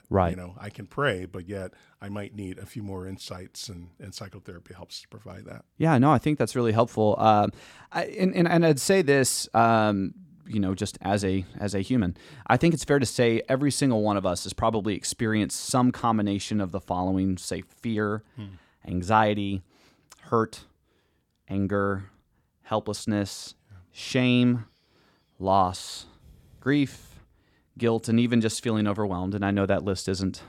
Right. You know, I can pray, but yet I might need a few more insights and, and psychotherapy helps to provide that. Yeah, no, I think that's really helpful. Uh, I, and, and, and I'd say this, um, you know, just as a as a human. I think it's fair to say every single one of us has probably experienced some combination of the following, say fear, hmm. anxiety, hurt, anger, helplessness, yeah. shame, loss, grief. Guilt and even just feeling overwhelmed, and I know that list isn't